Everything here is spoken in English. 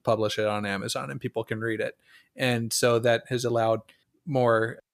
publish it on Amazon and people can read it. And so that has allowed more